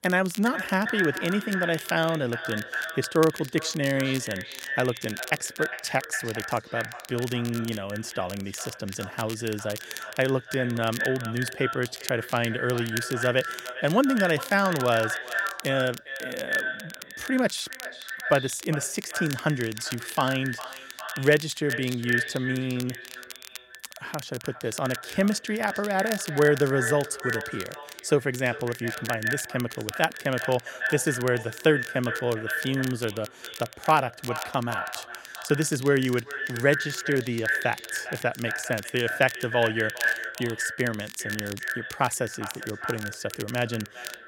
and I was not happy with anything that I found. I looked in historical dictionaries, and I looked in expert texts where they talk about building, you know, installing these systems in houses. I, I looked in um, old newspapers to try to find early uses of it. And one thing that I found was uh, uh, pretty much – by this in the 1600s you find register being used to mean how should I put this? On a chemistry apparatus where the results would appear. So for example, if you combine this chemical with that chemical, this is where the third chemical or the fumes or the, the product would come out. So this is where you would register the effect, if that makes sense. The effect of all your your experiments and your your processes that you're putting this stuff through. Imagine